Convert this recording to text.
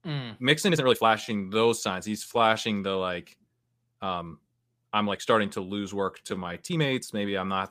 Mm. Mixon isn't really flashing those signs. He's flashing the like, um, I'm like starting to lose work to my teammates. Maybe I'm not